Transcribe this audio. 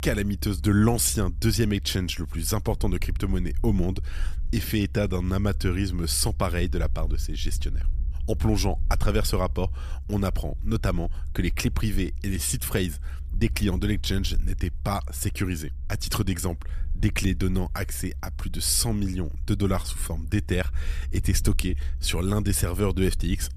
Calamiteuse de l'ancien deuxième exchange le plus important de crypto monnaie au monde et fait état d'un amateurisme sans pareil de la part de ses gestionnaires. En plongeant à travers ce rapport, on apprend notamment que les clés privées et les seed phrases des clients de l'exchange n'étaient pas sécurisées. A titre d'exemple, des clés donnant accès à plus de 100 millions de dollars sous forme d'Ether étaient stockées sur l'un des serveurs de FTX